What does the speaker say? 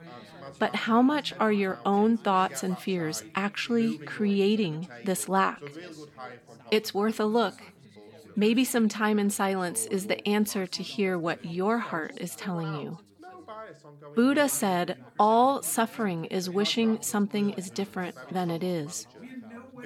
but how much are your own thoughts and fears actually creating this lack? It's worth a look. Maybe some time in silence is the answer to hear what your heart is telling you. Buddha said, all suffering is wishing something is different than it is.